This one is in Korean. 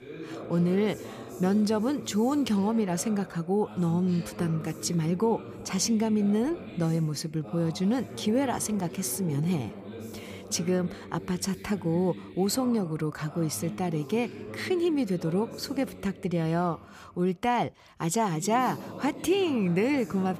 오늘 면접은 좋은 경험이라 생각하고 너무 부담 갖지 말고 자신감 있는 너의 모습을 보여주는 기회라 생각했으면 해. 지금 아빠 차 타고 오송역으로 가고 있을 딸에게 큰 힘이 되도록 소개 부탁드려요. 우리 딸 아자아자 화팅. 늘